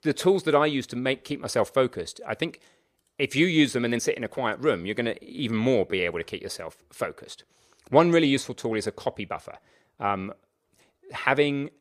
the tools that I use to make keep myself focused, I think if you use them and then sit in a quiet room you 're going to even more be able to keep yourself focused. One really useful tool is a copy buffer. Um, having